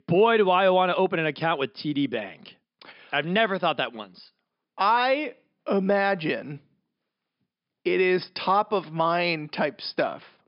boy, do I want to open an account with TD Bank. I've never thought that once. I imagine it is top-of-mind type stuff